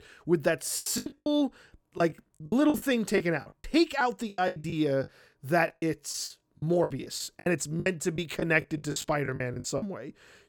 with that simple like little thing taken out. Take out the idea that it's Morbius and it's meant to be connected to Spider-Man in some way.